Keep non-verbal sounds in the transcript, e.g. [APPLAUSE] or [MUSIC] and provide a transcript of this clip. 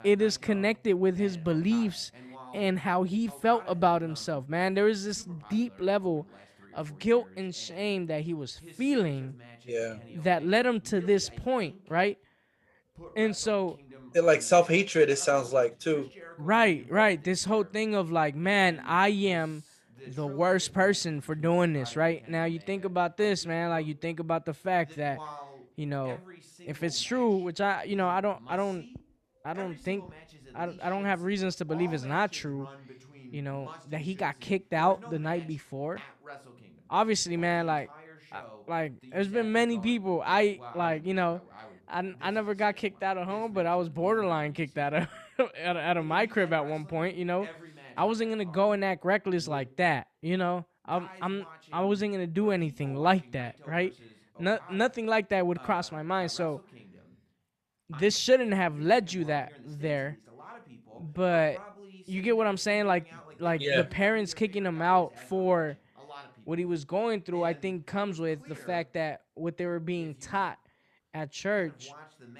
it is connected with his beliefs and how he felt about himself, man. There is this deep level of guilt and shame that he was feeling, yeah, that led him to this point, right? And so it like self-hatred it sounds like too. Right, right. This whole thing of like, man, I am the worst person for doing this right now you think about this man like you think about the fact that you know if it's true which i you know i don't i don't i don't think i, I don't have reasons to believe it's not true you know that he got kicked out the night before obviously man like I, like there's been many people i like you know I, I never got kicked out of home but i was borderline kicked out of, [LAUGHS] out, of out of my crib at one point you know i wasn't gonna go and act reckless like that you know I'm, I'm, i wasn't wasn't gonna do anything like that right no, nothing like that would cross my mind so this shouldn't have led you that there but you get what i'm saying like, like yeah. the parents kicking him out for what he was going through i think comes with the fact that what they were being taught at church